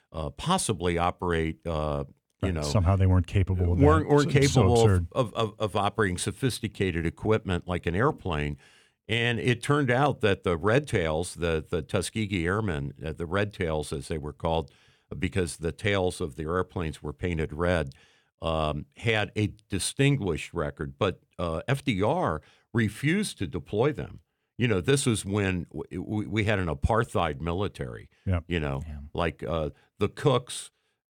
uh, possibly operate. Uh, you right. know, somehow they weren't capable. Of that. Weren't, weren't capable so of, of, of operating sophisticated equipment like an airplane. And it turned out that the Red Tails, the, the Tuskegee Airmen, the Red Tails, as they were called, because the tails of the airplanes were painted red, um, had a distinguished record. But uh, FDR refused to deploy them. You know, this was when we, we had an apartheid military. Yep. You know, yeah. like uh, the cooks, uh,